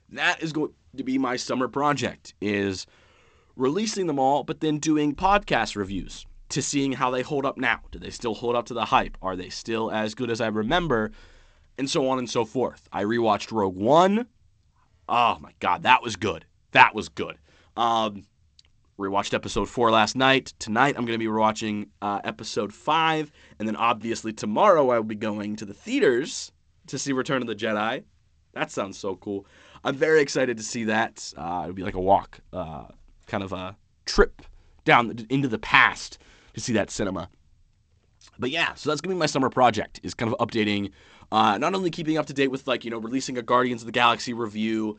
that is going to be my summer project: is releasing them all, but then doing podcast reviews to seeing how they hold up. Now, do they still hold up to the hype? Are they still as good as I remember? And so on and so forth. I rewatched Rogue One. Oh my god, that was good. That was good. Um, we watched episode four last night. Tonight, I'm going to be rewatching uh, episode five. And then, obviously, tomorrow, I will be going to the theaters to see Return of the Jedi. That sounds so cool. I'm very excited to see that. Uh, it'll be like a walk, uh, kind of a trip down the, into the past to see that cinema. But yeah, so that's going to be my summer project, is kind of updating, uh, not only keeping up to date with, like, you know, releasing a Guardians of the Galaxy review,